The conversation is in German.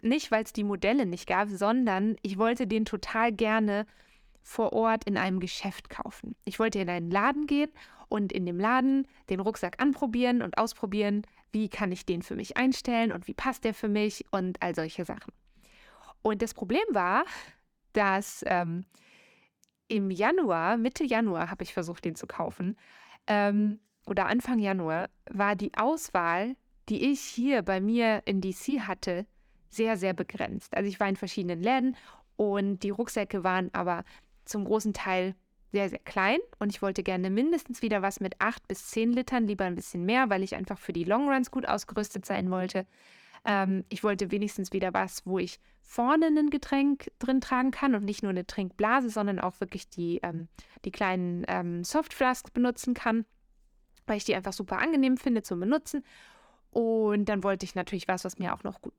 nicht, weil es die Modelle nicht gab, sondern ich wollte den total gerne. Vor Ort in einem Geschäft kaufen. Ich wollte in einen Laden gehen und in dem Laden den Rucksack anprobieren und ausprobieren, wie kann ich den für mich einstellen und wie passt der für mich und all solche Sachen. Und das Problem war, dass ähm, im Januar, Mitte Januar habe ich versucht, den zu kaufen ähm, oder Anfang Januar, war die Auswahl, die ich hier bei mir in DC hatte, sehr, sehr begrenzt. Also ich war in verschiedenen Läden und die Rucksäcke waren aber. Zum großen Teil sehr, sehr klein. Und ich wollte gerne mindestens wieder was mit 8 bis 10 Litern, lieber ein bisschen mehr, weil ich einfach für die Longruns gut ausgerüstet sein wollte. Ähm, ich wollte wenigstens wieder was, wo ich vorne ein Getränk drin tragen kann und nicht nur eine Trinkblase, sondern auch wirklich die, ähm, die kleinen ähm, Softflasks benutzen kann, weil ich die einfach super angenehm finde zum Benutzen. Und dann wollte ich natürlich was, was mir auch noch gut